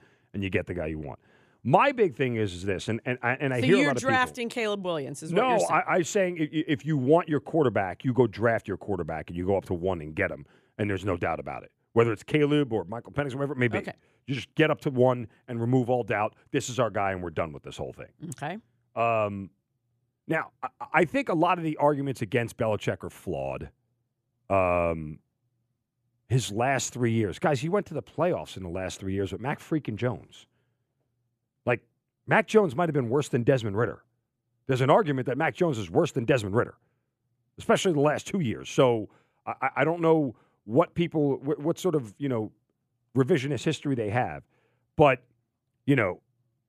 and you get the guy you want. My big thing is is this, and, and, and so I hear a lot you're drafting people, Caleb Williams is no, what No, I'm saying if, if you want your quarterback, you go draft your quarterback, and you go up to one and get him, and there's no doubt about it. Whether it's Caleb or Michael or whatever it may be. Okay. You just get up to one and remove all doubt. This is our guy, and we're done with this whole thing. Okay. Um, now, I, I think a lot of the arguments against Belichick are flawed. Um, his last three years. Guys, he went to the playoffs in the last three years with Mac freaking Jones. Mac Jones might have been worse than Desmond Ritter. There's an argument that Mac Jones is worse than Desmond Ritter, especially in the last two years. So I, I don't know what people, what sort of, you know, revisionist history they have. But, you know,